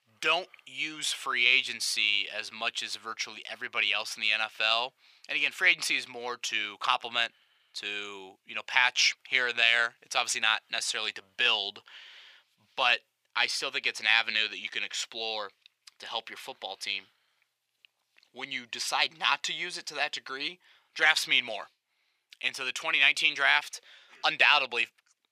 don't use free agency as much as virtually everybody else in the NFL. And again, free agency is more to complement, to, you know, patch here or there. It's obviously not necessarily to build, but I still think it's an avenue that you can explore to help your football team. When you decide not to use it to that degree, drafts mean more. And so the twenty nineteen draft undoubtedly